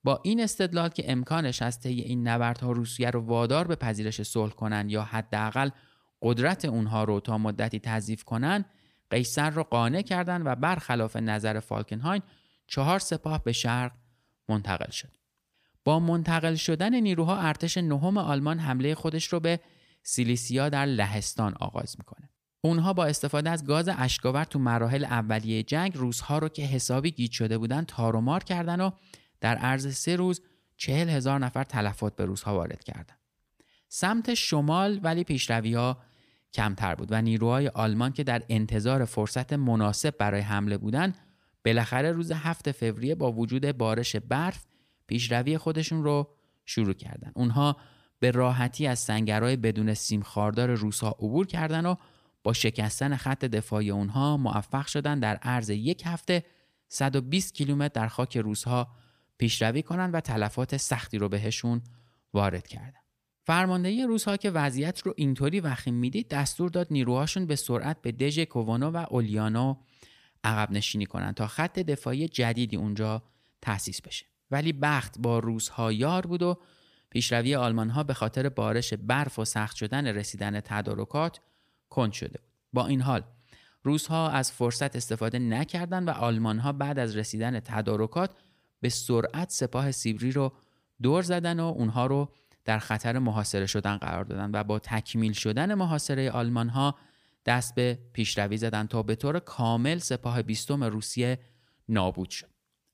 با این استدلال که امکانش از طی این نبردها روسیه رو وادار به پذیرش صلح کنند یا حداقل قدرت اونها رو تا مدتی تذیف کنن قیصر رو قانع کردند و برخلاف نظر فالکنهاین چهار سپاه به شرق منتقل شد با منتقل شدن نیروها ارتش نهم آلمان حمله خودش رو به سیلیسیا در لهستان آغاز میکنه. اونها با استفاده از گاز اشکاور تو مراحل اولیه جنگ روزها رو که حسابی گید شده بودن تارومار کردند، کردن و در عرض سه روز چهل هزار نفر تلفات به روزها وارد کردن. سمت شمال ولی پیش روی ها کمتر بود و نیروهای آلمان که در انتظار فرصت مناسب برای حمله بودن بالاخره روز هفت فوریه با وجود بارش برف پیش روی خودشون رو شروع کردن اونها به راحتی از سنگرهای بدون سیم خاردار روسها عبور کردن و با شکستن خط دفاعی اونها موفق شدن در عرض یک هفته 120 کیلومتر در خاک روسها پیشروی کنند و تلفات سختی رو بهشون وارد کردن. فرماندهی روسها که وضعیت رو اینطوری وخیم میدید دستور داد نیروهاشون به سرعت به دژ کوانو و اولیانو عقب نشینی کنند تا خط دفاعی جدیدی اونجا تاسیس بشه. ولی بخت با روزها یار بود و پیشروی آلمانها به خاطر بارش برف و سخت شدن رسیدن تدارکات کند شده با این حال ها از فرصت استفاده نکردند و آلمانها بعد از رسیدن تدارکات به سرعت سپاه سیبری را دور زدن و اونها رو در خطر محاصره شدن قرار دادن و با تکمیل شدن محاصره آلمانها دست به پیشروی زدن تا به طور کامل سپاه بیستم روسیه نابود شد